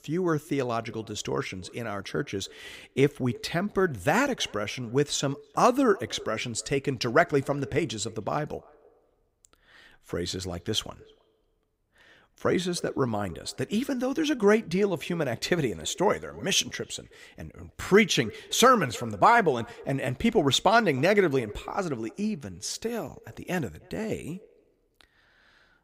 fewer theological distortions in our churches if we tempered that expression with some other expressions taken directly from the pages of the Bible. Phrases like this one phrases that remind us that even though there's a great deal of human activity in the story there are mission trips and, and, and preaching sermons from the bible and, and, and people responding negatively and positively even still at the end of the day